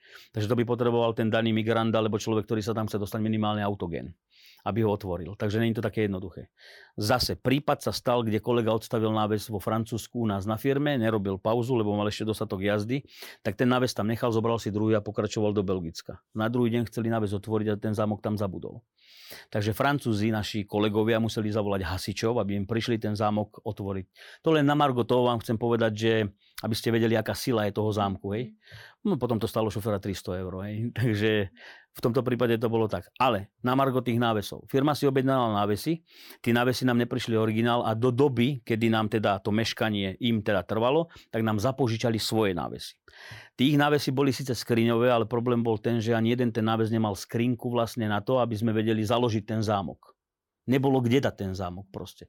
Takže to by potreboval ten daný migrant alebo človek, ktorý sa tam chce dostať minimálne autogén aby ho otvoril. Takže není to také jednoduché. Zase prípad sa stal, kde kolega odstavil náves vo Francúzsku nás na firme, nerobil pauzu, lebo mal ešte dostatok jazdy, tak ten náves tam nechal, zobral si druhý a pokračoval do Belgicka. Na druhý deň chceli náves otvoriť a ten zámok tam zabudol. Takže Francúzi, naši kolegovia, museli zavolať hasičov, aby im prišli ten zámok otvoriť. To len na Margo toho vám chcem povedať, že aby ste vedeli, aká sila je toho zámku. Hej. No, potom to stalo šoféra 300 eur. Hej. Takže v tomto prípade to bolo tak. Ale na margo tých návesov. Firma si objednala návesy, tie návesy nám neprišli originál a do doby, kedy nám teda to meškanie im teda trvalo, tak nám zapožičali svoje návesy. Tých návesí boli síce skriňové, ale problém bol ten, že ani jeden ten náves nemal skrinku vlastne na to, aby sme vedeli založiť ten zámok. Nebolo kde dať ten zámok proste.